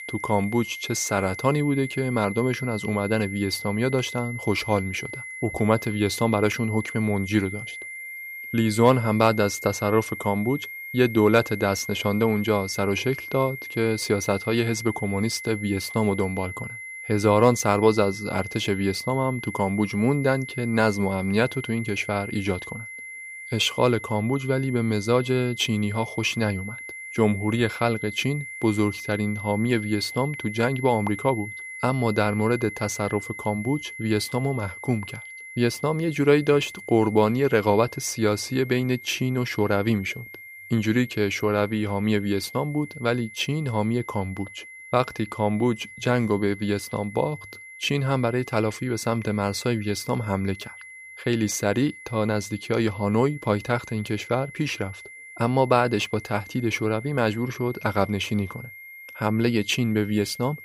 تو کامبوج چه سرطانی بوده که مردمشون از اومدن ویتنامیا داشتن خوشحال می شدن. حکومت ویتنام براشون حکم منجی رو داشت. لیزوان هم بعد از تصرف کامبوج یه دولت دست نشانده اونجا سر و شکل داد که سیاست های حزب کمونیست ویتنام رو دنبال کنه. هزاران سرباز از ارتش ویتنام هم تو کامبوج موندن که نظم و امنیت رو تو این کشور ایجاد کنن. اشغال کامبوج ولی به مزاج چینی ها خوش نیومد. جمهوری خلق چین بزرگترین حامی ویتنام تو جنگ با آمریکا بود. اما در مورد تصرف کامبوج رو محکوم کرد. ویتنام یه جورایی داشت قربانی رقابت سیاسی بین چین و شوروی میشد. اینجوری که شوروی حامی ویتنام بود ولی چین حامی کامبوج. وقتی کامبوج جنگو به ویتنام باخت، چین هم برای تلافی به سمت مرزهای ویتنام حمله کرد. خیلی سریع تا نزدیکی های هانوی پایتخت این کشور پیش رفت اما بعدش با تهدید شوروی مجبور شد عقب نشینی کنه حمله چین به ویتنام